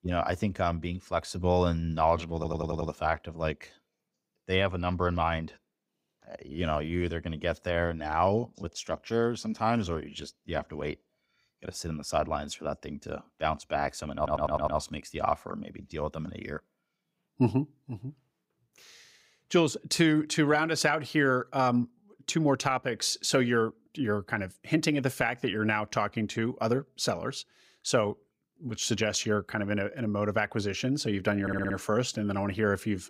you know, I think um being flexible and knowledgeable the fact of like they have a number in mind. You know, you're either going to get there now with structure, sometimes, or you just you have to wait. You got to sit on the sidelines for that thing to bounce back. Someone else makes the offer, maybe deal with them in a year. Mm-hmm, mm-hmm. Jules, to to round us out here, um, two more topics. So you're you're kind of hinting at the fact that you're now talking to other sellers. So which suggests you're kind of in a in a mode of acquisition. So you've done your first, and then I want to hear if you've